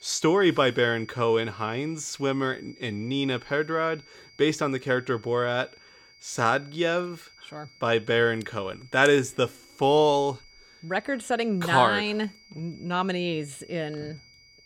Story by Baron Cohen, Hines, swimmer, and Nina Perrod based on the character Borat, Sadiev sure. by Baron Cohen. That is the full record setting nine nominees in